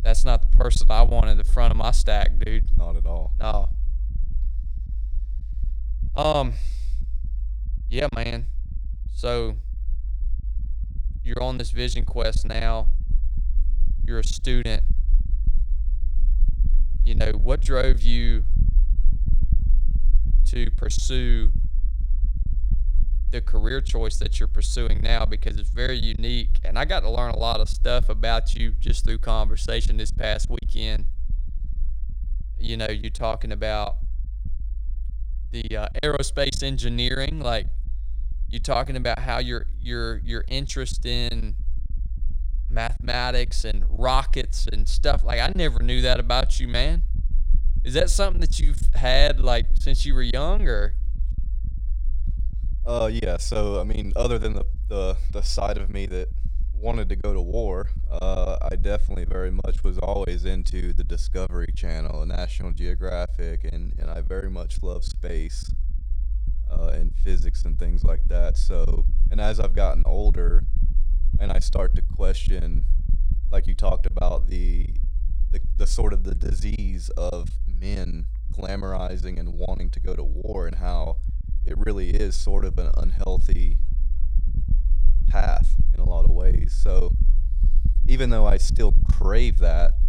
That's not the person I want in the front of my stack, dude. Not at all. No. Um. Yeah, man. So you're on this vision quest now. You're a student. You know, what drove you to pursue the career choice that you're pursuing now? Because it's very unique. And I got to learn a lot of stuff about you just through conversation this past weekend. You know, you're talking about the uh, aerospace engineering, like, you're talking about how your, your your interest in mathematics and rockets and stuff like I never knew that about you, man. Is that something that you've had like since you were younger? Uh yeah, so I mean other than the the, the side of me that wanted to go to war, uh, I definitely very much was always into the Discovery Channel, the National Geographic, and, and I very much love space. Uh, and physics and things like that. So, and as I've gotten older, and I start to question, like you talked about the the the sort of the disease of men glamorizing and wanting to go to war, and how it really is sort of an unhealthy path in a lot of ways. So, even though I still crave that,